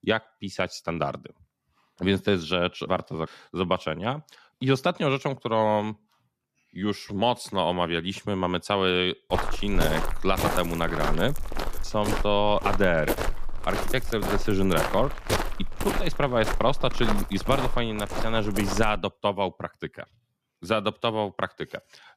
jak pisać standardy. Więc to jest rzecz warta zobaczenia. I ostatnią rzeczą, którą już mocno omawialiśmy, mamy cały odcinek lata temu nagrany. Są to ADR, Architecture Decision Record i tutaj sprawa jest prosta, czyli jest bardzo fajnie napisane, żebyś zaadoptował praktykę. Zaadoptował praktykę.